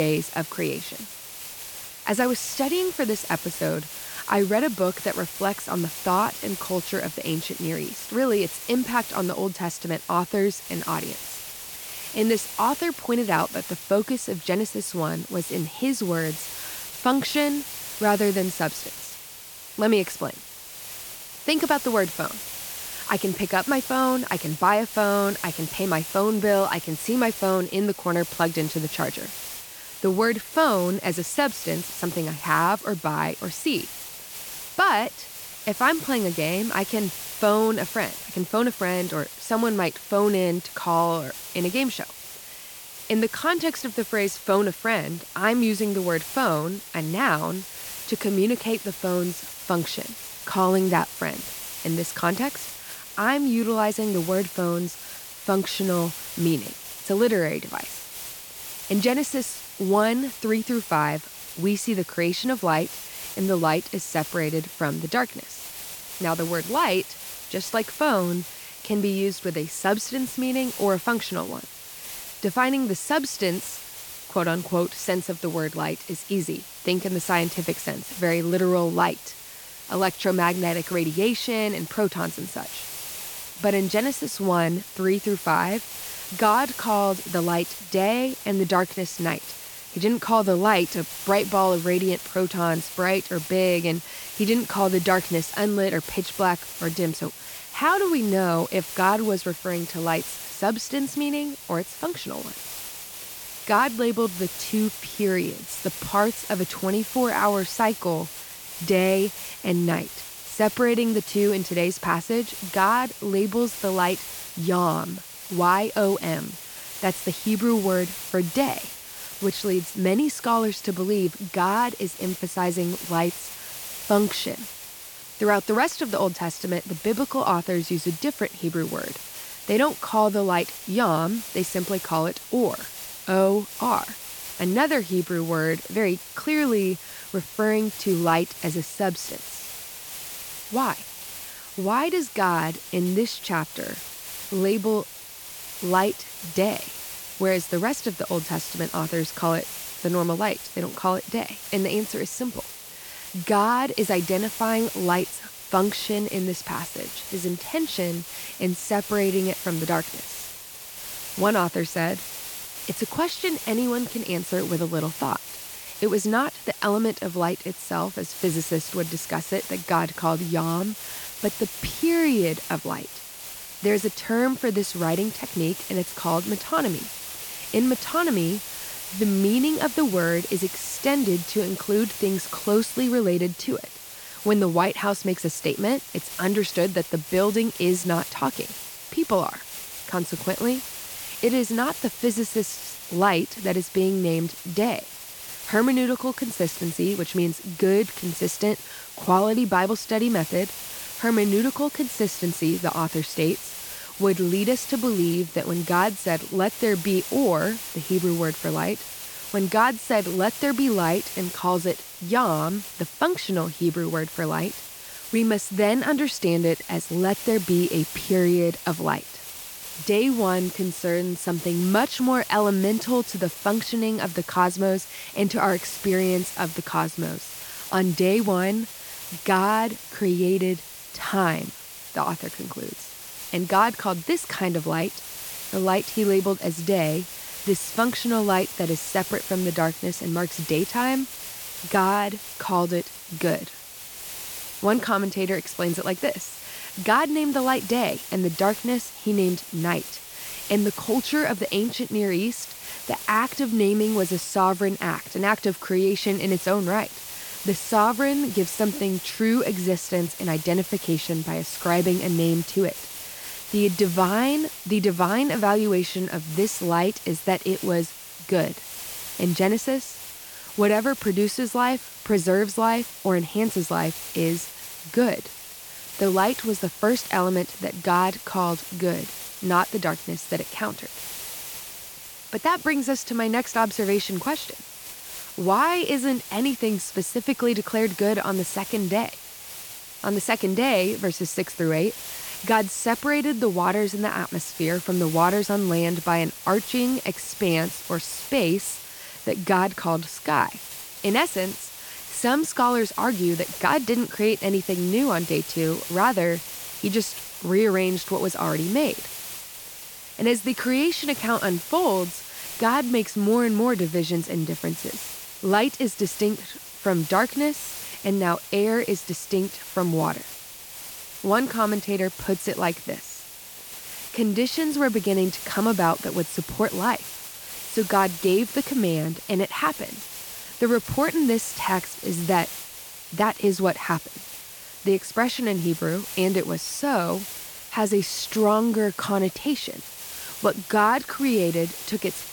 of creation? As I was studying for this episode, I read a book that reflects on the thought and culture of the ancient Near East, really, its impact on the Old Testament authors and audience. And this author pointed out that the focus of Genesis 1 was, in his words, function rather than substance. Let me explain. Think about the word phone. I can pick up my phone, I can buy a phone, I can pay my phone bill, I can see my phone in the corner plugged into the charger. The word phone as a substance, something I have or buy or see. But if I'm playing a game, I can phone a friend. I can phone a friend or someone might phone in to call or in a game show. In the context of the phrase phone a friend, I'm using the word phone a noun to communicate the phone's function, calling that friend. In this context, I'm utilizing the word phone's functional meaning. It's a literary device. In Genesis 1 3 through 5, we see the creation of light, and the light is separated from the darkness. Now, the word light, just like phone, can be used with a substance meaning or a functional one. Defining the substance, quote unquote, sense of the word light is easy. Think in the scientific sense, very literal light. Electromagnetic radiation and protons and such. But in Genesis 1, 3 through 5, God called the light day and the darkness night. He didn't call the light a bright ball of radiant protons, bright or big, and he didn't call the darkness unlit or pitch black or dim. So, how do we know if God was referring to light's substance meaning or its functional one? God labeled the two periods, the parts of a 24 hour cycle. Day and night, separating the two in today's passage, God labels the light yom, y o m. That's the Hebrew word for day, which leads many scholars to believe God is emphasizing light's function. Throughout the rest of the Old Testament, the biblical authors use a different Hebrew word. They don't call the light yom; they simply call it or, o r. Another Hebrew word very clearly referring to light as a substance. Why? Why does God in this chapter label light day, whereas the rest of the Old Testament authors call it the normal light? They don't call it day. And the answer is simple God is identifying light's function in this passage, his intention in separating it from the darkness. One author said, it's a question anyone can answer with a little thought. It was not the element of light itself, as physicists would discuss it, that God called Yom, but the period of light. There's a term for this writing technique, and it's called metonymy. In metonymy, the meaning of the word is extended to include things closely related to it. When the White House makes a statement, it's understood that the building is not talking, people are. Consequently, it is not the physicist's light that is being named day. Hermeneutical consistency, which means good, consistent, quality Bible study method, hermeneutical consistency, the author states, would lead us to believe that when God said, let there be or, the Hebrew word for light, when God said, let there be light and calls it yom, the functional Hebrew word for light, we must then understand it as let there be a period of light. Day one concerns something much more elemental to the functioning of the cosmos and to our experience of the cosmos. On day one, God created time, the author concludes. And God called this kind of light, the light he labeled as day, this functional light that is separate from the darkness and marks daytime, God called it good. One commentator explains it like this God named the light day, and the darkness he named night. In the culture of the ancient Near East, the act of naming was a sovereign act, an act of creation in its own right. The sovereign gives something true existence and identification by ascribing a name to it. The divine, the divine evaluation of this light is that it was good. In Genesis, Whatever produces life, preserves life, or enhances life is good. The light was the first element that God called good, not the darkness that it countered. But that brings us to my next observation question Why isn't anything specifically declared good on the second day? On the second day, verses 6 through 8, God separated the waters in the atmosphere from the waters on land by an arching expanse or space that God called sky. In essence, some scholars argue that God didn't create anything new on day two, rather, he just rearranged what was already made. And as the creation account unfolds, God makes more and more divisions and differences. Light is distinct. From darkness, and now air is distinct from water. One commentator puts it like this Conditions were beginning to come about that would support life, so God gave the command and it happened. The report in this text is that that is what happened. The expression in Hebrew, and it was so, has a stronger connotation. What God created took its